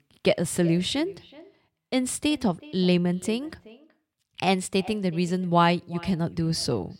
get a solution instead of lamenting and stating the reason why you cannot do so.